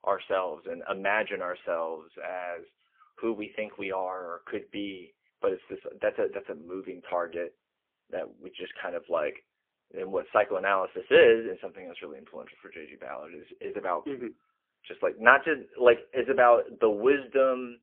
ourselves and imagine ourselves as who we think we are or could be. But it's this that's a that's a moving target that we just kind of like and what psychoanalysis is, and something that's really influential for J.G. Ballard is is about mm-hmm. just like not just like is about the wisdom